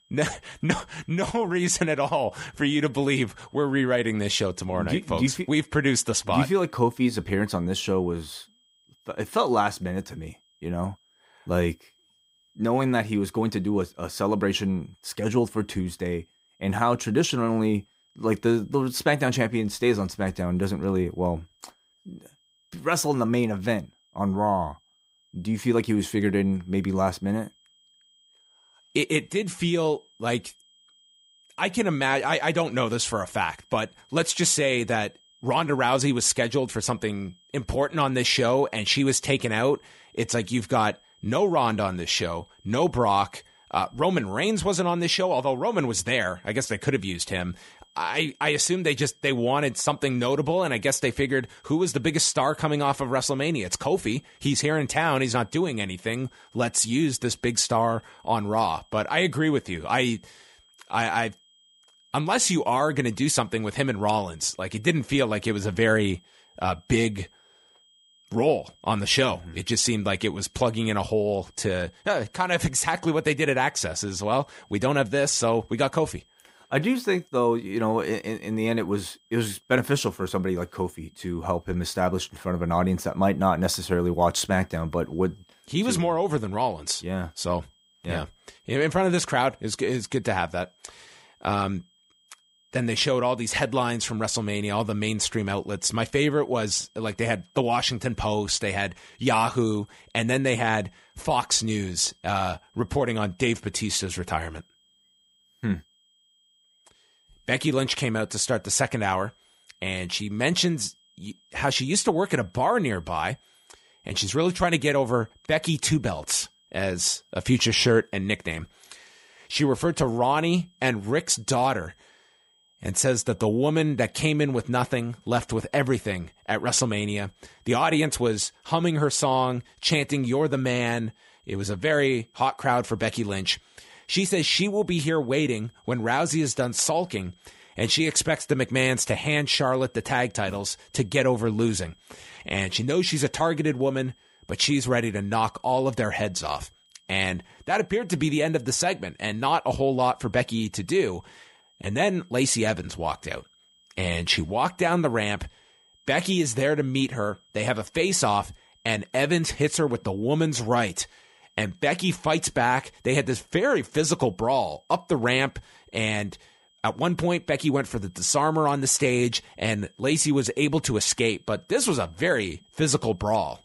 no, no no reason at all for you to believe we're rewriting this show tomorrow do, night, folks. Do feel, We've produced the spot. Do you feel like Kofi's appearance on this show was it felt last minute to me, you know? Like knowing that he was going to do a, a celebration scheduled for Tuesday and how traditionally like the, the SmackDown champion stays on SmackDown and doesn't really well wrestle in the main event on Raw. Do you feel like he was figured in maybe last minute? It, it did feel like I can imagine, I don't know this for a fact, but let's just say that Ronda Rousey was scheduled for something important on this show and she was taken out. It's like you've got no Ronda on this show, no Brock. Uh, Roman Reigns wasn't on this show, although Roman was there. I guess they could have used him. I, I assume they just they wanted something notable, and I guess they figured who was the biggest star coming off of WrestleMania? It's Kofi. He's here in town. He's not doing anything. Let's use this big star on Raw. But I agree with you. I I, I unless you are going to do something with him and Rollins, like it didn't feel like it was a very uh, big role on the show. It just seemed like it was plugging in a hole to uh, kind of exactly what they did at Access as well. We don't have this, so we got Kofi. I do think, though, you know, in, in the end, it was, it was beneficial for somebody like Kofi to help him establish in front of an audience that might not necessarily watch SmackDown, but would. He too. was more over than Rollins. Yeah. So, yeah. yeah. In front of this crowd, it's it good to have that. Um, then they showed all these headlines from WrestleMania, all the mainstream outlets. My favorite was like they had The Washington Post, they had Yahoo, and then they had Fox News uh, reporting on Dave Batista's retirement. Becky Lynch came out to start the second hour, and she mentions how she used to work at a bar nearby, and she's really trying to get over Becky Two Belts as a future shirt and nickname. She referred to Ronnie and Rick's daughter and says that the woman that came in with nothing left with everything at WrestleMania. The audience was humming her song, chanting, You're the Man. It was a very hot crowd for Becky Lynch. She says she will be here waiting when Rousey is done sulking, and she expects the McMahons to hand Charlotte the tag titles to get over losing. And she knows she's a targeted woman, but she's ready to knock all of their heads off. And that appeared to be the end of the segment, and not a whole lot for Becky to do. And then Lacey Evans walked out, and she walked down the ramp. Becky is there to meet her. They have a face off, and Evans hits her with the woman's right. And Becky fights back. They had this very physical brawl up the ramp, and at one point Becky went for the disarmer on the stage, and Lacey was able to escape. But this was a very physical brawl,